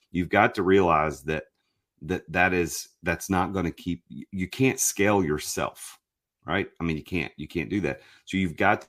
you've got to realize that that, that is, that's not going to keep, you can't scale yourself, right? I mean, you can't, you can't do that. So you've got